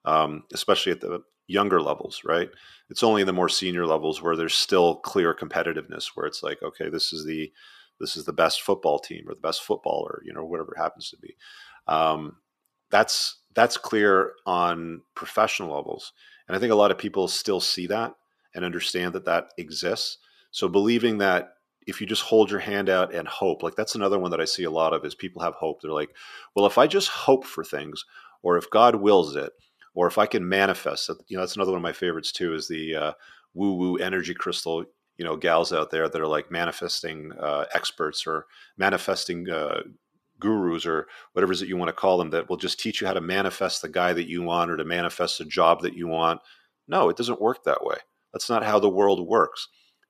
um, especially at the younger levels right it's only the more senior levels where there's still clear competitiveness where it's like okay this is the this is the best football team, or the best footballer, you know, whatever it happens to be. Um, that's that's clear on professional levels, and I think a lot of people still see that and understand that that exists. So believing that if you just hold your hand out and hope, like that's another one that I see a lot of is people have hope. They're like, well, if I just hope for things, or if God wills it, or if I can manifest that. You know, that's another one of my favorites too is the uh, woo-woo energy crystal. You know, gals out there that are like manifesting uh, experts or manifesting uh, gurus or whatever it is it you want to call them that will just teach you how to manifest the guy that you want or to manifest the job that you want. No, it doesn't work that way. That's not how the world works.